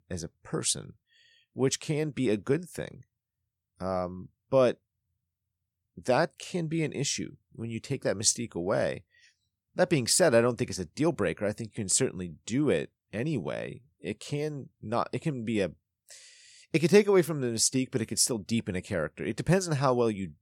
as a person, which can be a good thing. Um, but that can be an issue when you take that mystique away. That being said, I don't think it's a deal breaker. I think you can certainly do it anyway. It can not. It can be a. It can take away from the mystique, but it can still deepen a character. It depends on how well you